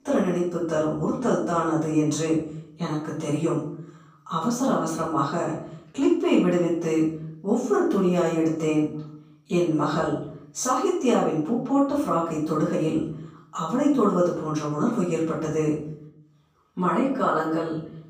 நினைப்பு தரும் தான் அது என்று எனக்கு தெரியும் அவசர அவசரமாக கிளிப்பை விடுவித்து ஒவ்வொரு துணியாய் எடுத்தேன் என் மகள் சாகித்யாவின் பூப்போட்ட ஃப்ராக்கை தொடுகையில் அவளைத் தொடுவது போன்ற உணர்வு ஏற்பட்டது மழைக்காலங்கள்